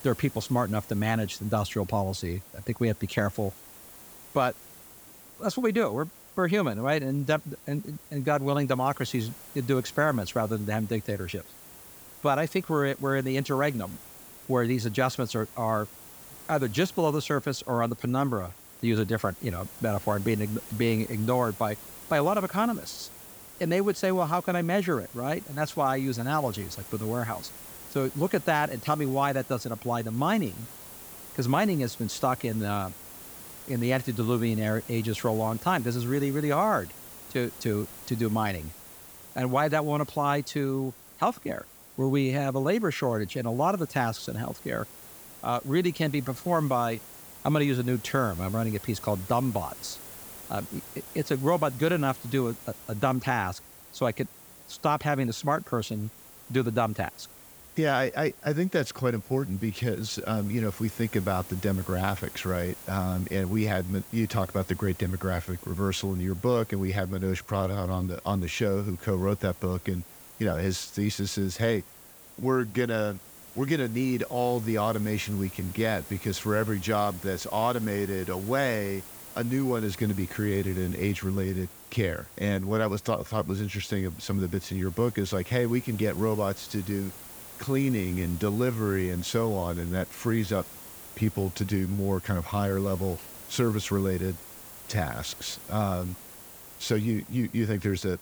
there are people smart enough to manage the industrial policy. I think we have to be careful. but that's what we do we're We're human right and, de- and and God willing democracies do experiments rather than damn dictatorships. but I think we're we're in the interregnum where these adjustments are, are Either just below the surface or on the penumbra, to use a different you know, metaphor, and being, ign- being ignored by, by a lot of economists. And they would say, well, how can I measure it, right? And that's why I use analogies like with the warehouse. So look at that and tell me why that doesn't apply to mining, because mining has been stuck in, uh, in the antediluvian air- ages for a long time. This is really, really hard to, to, to do mining. And why that won't apply to healthcare, where we have a labor shortage and a lot of the tasks in healthcare. Uh, really can be performed by, I'm going to use a new term. I'm writing a piece called dumb bots. Uh, it's a robot good enough to do a, a dumb task, so I could stop having the smart person do the dumb task. Yeah, I I, I think that's quite important because um, you know if we think about the demographics, right? Um, and we had you talk about the great demographic reversal in your book, and we have Manoj Pradhan on the on the show who co-wrote that book, and you know his thesis is, hey, we're gonna. We're going to need all the automation we can get because for every job that's automated away, a new one is going to be created in age related care. And what I was thought, thought was interesting of some of the bits in your book is like, hey, we can get robots to do cleaning and delivery and so on. And that frees up people to do more kind of higher level service related tasks. Um, so you, you, you think there's, a,